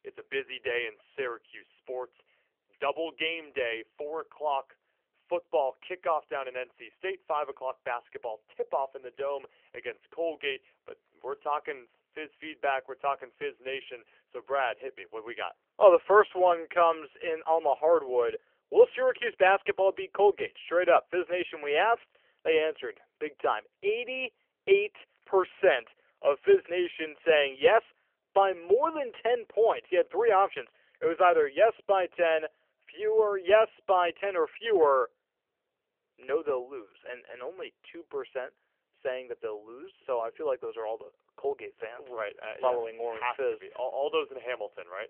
It's a busy day in Syracuse sports. Double game day, four o'clock. Football kickoff down in NC State, five o'clock basketball tip off in the dome against Colgate. But we're talking Fizz feedback, we're talking Fizz Nation. So Brad, hit me. What we got? Oh, the first one comes in on the hardwood. Will Syracuse basketball beat Colgate? Straight up, Fizz Nation. We asked, they answered big time. Eighty-eight percent of Fizz Nation saying yes by more than ten points. He had three options. It was either yes by ten, fewer yes by ten, or fewer. No, they'll lose, and and only two percent saying that they'll lose. So I feel like those are all the Colgate fans right. uh, following Orange yeah. Fizz. All, all those in Hamilton,